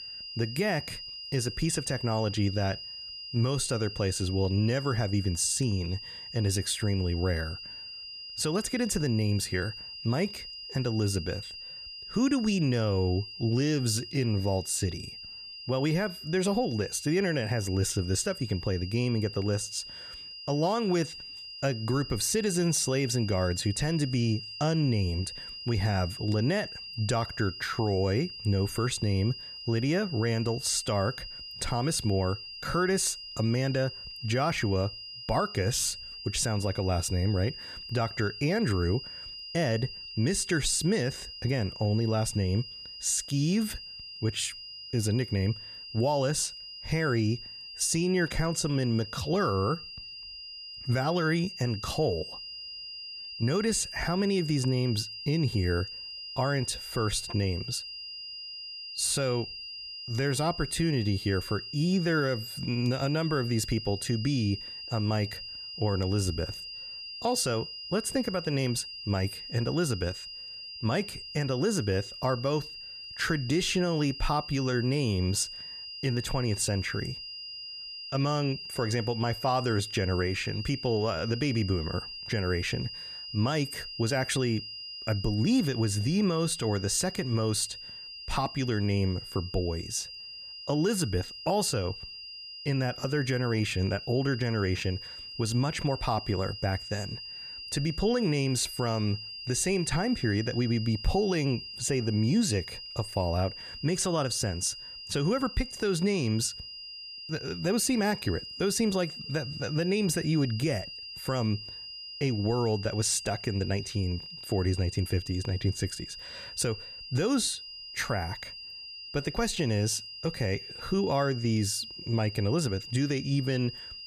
The gek is a piece of technology that most other places will never have even seen, and is extremely rare. So let's get into the names here: Mike and Elizabeth. Who do we know lives in Vault City? Well, we have. There's a whole list. The internet has lists of this stuff. You can play the game and get the lists. Along with a group of citizens, slaves, and guards who tend to be unnamed, we have Lynette, Doctor Troy, no first name. Lydia, Randall, Stark, Thomas Moore, Curtis, Amanda, Joshua, Barkus, which sounds like a last name, right? Dr. Andrew, Ed, Mr. Smith, again, only last name, Skeeve, which is a nickname, Wallace, Harry, Senior Councilman McClure, Valerie, and Cole. Notice how many of these names in here aren't first names. So... There's opportunity here for either of n- a number of these people to be a Mike or an Elizabeth. Also, let's think about the names Mike and Elizabeth. Mike and Elizabeth are both traditionally popular names in the 20th century. Among, for example, my father's generation, people uh, the baby boomer generation. Mike was actually I believe it was the most or the second most Popular name for boys, Elizabeth. Also, in that other generation, that older generation was much more popular back then. To be pulling names from the same time period that we would be pulling, say, the music of Fallout, makes a lot of sense. So, whoever picked those names, th- those seem accurate. Those seems like the, the names that you would get from a world that was stuck in the nineteen forties, nineteen fifties, nineteen sixties. So, those track. But the question is, okay, who are these Mike and Elizabeth? Do they even